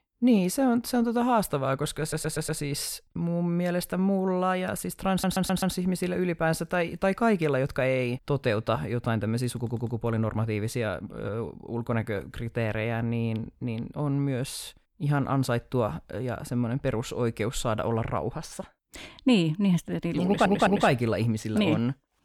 niin, se on, se on tota haastavaa, koska siis mun mielestä mulla ja siis transihmisillä ylipäänsä tai, tai kaikilla, jotka ei toteuta jotain tämmöisiä sukupuolinormatiivisia äh, ulkonäkökriteerejä, niin, niin, on myös ihan ansaittua ja semmoinen perusoikeus saada olla rauhassa. Niin, niinhän sitä niin kaikilla ihmisillä niin. on.